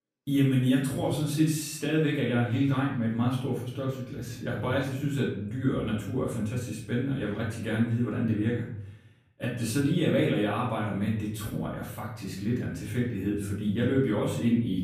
Jamen, jeg tror sådan set stadigvæk, at jeg er en lille dreng med et meget stort forståelsesglas. Jeg har bare altid synes, at dyr og natur er fantastisk spændende, og jeg vil rigtig gerne vide, hvordan det virker. At det så lige er valer, jeg arbejder med, det tror jeg faktisk lidt er en tilfældighed, fordi jeg løb jo også ind i